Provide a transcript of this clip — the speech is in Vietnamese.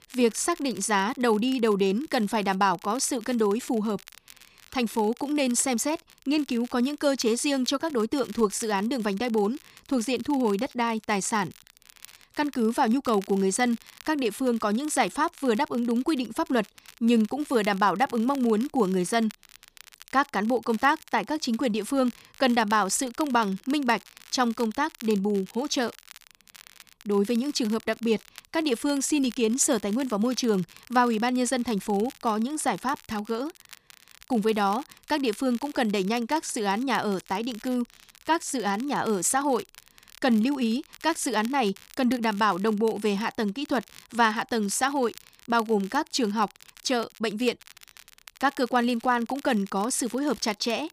việc xác định giá đầu đi đầu đến cần phải đảm bảo có sự cân đối phù hợp thành phố cũng nên xem xét nghiên cứu có những cơ chế riêng cho các đối tượng thuộc dự án đường vành đai 4 thuộc diện thu hồi đất đai tài sản. Căn cứ vào nhu cầu của người dân, các địa phương có những giải pháp vừa đáp ứng đúng quy định pháp luật nhưng cũng vừa đảm bảo đáp ứng mong muốn của người dân. Các cán bộ công tác tại các chính quyền địa phương cần đảm bảo sự công bằng, minh bạch trong công tác đền bù hỗ trợ. Đối với những trường hợp đặc biệt, các địa phương xin ý kiến Sở Tài nguyên và Môi trường và Ủy ban nhân dân thành phố có những giải pháp tháo gỡ cùng với đó các địa phương cũng cần đẩy nhanh các dự án nhà ở tái định cư các dự án nhà ở xã hội cần lưu ý các dự án này cần được đảm bảo đồng bộ về hạ tầng kỹ thuật và hạ tầng xã hội bao gồm các trường học chợ bệnh viện các cơ quan liên quan cũng cần có sự phối hợp chặt chẽ